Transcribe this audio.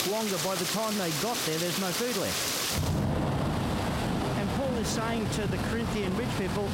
longer, by the time they got there, there's no food left. And Paul is saying to the Corinthian rich people,